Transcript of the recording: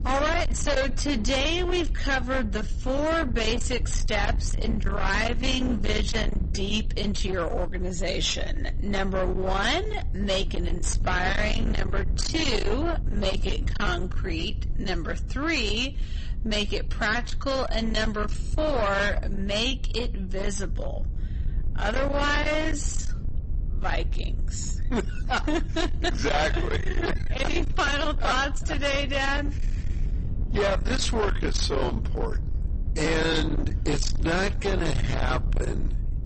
All right, so today we've covered the four basic steps in driving vision deep into your organization. Number one, make it inspiring. Number two, make it concrete. Number three, make it practical. And number four, make it visible. Otherwise, Vikings. exactly. Any final thoughts today, Dan? Yeah, this work is so important, and it's not going to happen